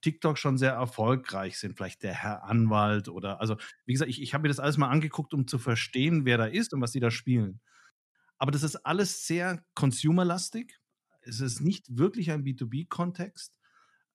TikTok schon sehr erfolgreich sind. Vielleicht der Herr Anwalt oder, also wie gesagt, ich, ich habe mir das alles mal angeguckt, um zu verstehen, wer da ist und was die da spielen. Aber das ist alles sehr consumerlastig. Es ist nicht wirklich ein B2B-Kontext.